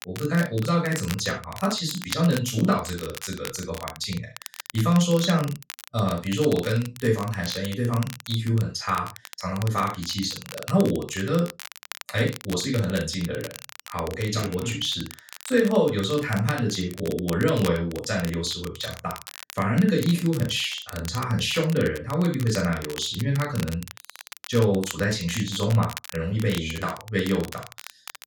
我不该，我不知道该怎么讲哈、哦，他其实比较能主导这个这个这个环境。诶。比方说像呃，比如说我跟对方谈生意，对方 EQ 很差，常常会发脾气什么的，那我觉得。哎，我是一个很冷静的人，好，我可以掌握局势。嗯嗯、最后有时候谈判的结果，我认为我占的优势会比较大。反而那个 EQ 很很差、很凶的人，他未必会占那优势，因为他可能就处在情绪之中嘛，很容易被引导、被诱导